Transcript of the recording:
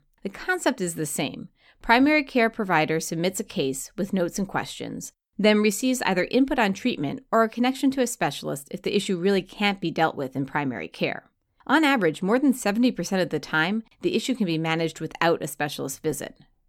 The concept is the same. Primary care provider submits a case with notes and questions, then receives either input on treatment or a connection to a specialist if the issue really can't be dealt with in primary care. On average, more than 70% of the time, the issue can be managed without a specialist visit.